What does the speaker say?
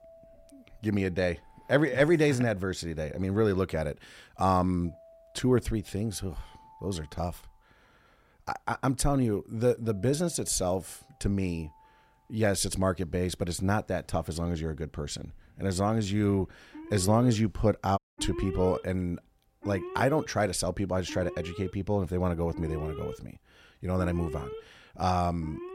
give me a day Every, every day is an adversity day. I mean, really look at it. Um, two or three things; ugh, those are tough. I, I'm telling you, the the business itself to me, yes, it's market based, but it's not that tough as long as you're a good person and as long as you, as long as you put out to people. And like, I don't try to sell people; I just try to educate people. And if they want to go with me, they want to go with me. You know, then I move on. Um,